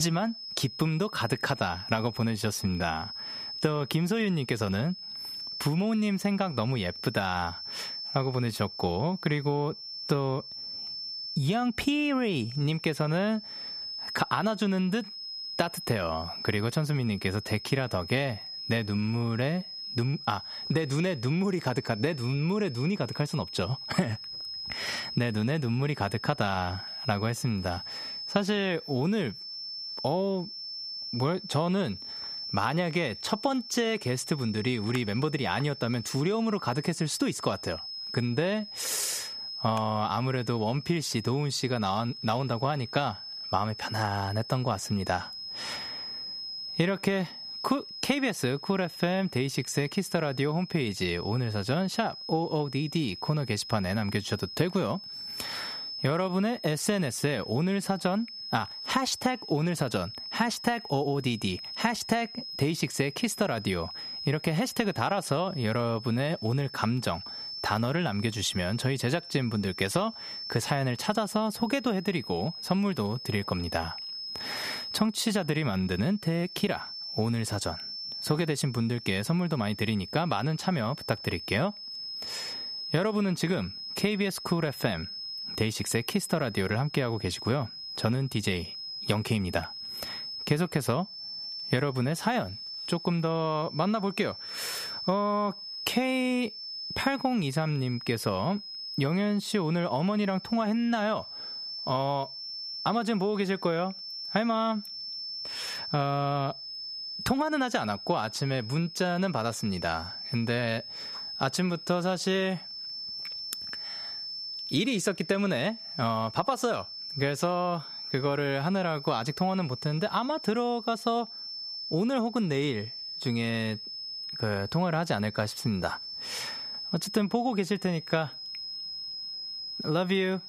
기쁨도 가득하다. 라고 보내주셨습니다. 또, 김소윤님께서는, 부모님 생각 너무 예쁘다. 라고 보내주셨고, 그리고, 또, y o u n 님께서는 안아주는 듯 따뜻해요. 그리고, 천수미님께서, 데키라 덕에, 내 눈물에, 눈, 아, 내 눈에 눈물이 가득한내 눈물에 눈이 가득할 순 없죠. 내 눈에 눈물이 가득하다. 라고 했습니다. 사실, 오늘, 어, 뭐, 저는, 만약에 첫 번째 게스트 분들이 우리 멤버들이 아니었다면 두려움으로 가득했을 수도 있을 것 같아요. 근데, 어, 아무래도 원필 씨, 도훈 씨가 나온, 나온다고 하니까 마음이 편안했던 것 같습니다. 이렇게, KBS 쿨 FM 데이식스의 키스터라디오 홈페이지, 오늘 사전 샵 OODD 코너 게시판에 남겨주셔도 되고요 여러분의 SNS에 오늘 사전 아, 해시태그 오늘사전, 해시태그 OODD, 해시태그 데이식스의 키스터라디오. 이렇게 해시태그 달아서 여러분의 오늘 감정, 단어를 남겨주시면 저희 제작진 분들께서 그 사연을 찾아서 소개도 해드리고 선물도 드릴 겁니다. 청취자들이 만드는 대키라, 오늘사전. 소개되신 분들께 선물도 많이 드리니까 많은 참여 부탁드릴게요. 여러분은 지금 KBS 쿨 FM, 데이식스의 키스터라디오를 함께하고 계시고요. 저는 DJ 영케이입니다. 계속해서 여러분의 사연 조금 더 만나볼게요. 어, K8023님께서 영현씨 오늘 어머니랑 통화했나요? 어 아마 지금 보고 계실 거예요. 하이어 통화는 하지 않았고 아침에 문자는 받았습니다. 근데 아침부터 사실 일이 있었기 때문에 어, 바빴어요. 그래서 그거를 하느라고 아직 통화는 못했는데 아마 들어가서 오늘 혹은 내일 중에 그 통화를 하지 않을까 싶습니다. 어쨌든 보고 계실 테니까 love you.